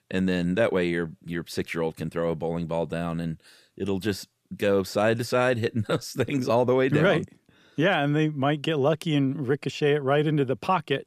And then that way your, your six year old can throw a bowling ball down and it'll just go side to side, hitting those things all the way down. Right. Yeah. And they might get lucky and ricochet it right into the pocket,